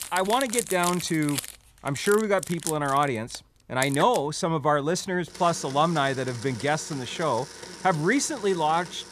I want to get down to. I'm sure we have got people in our audience, and I know some of our listeners plus alumni that have been guests on the show have recently launched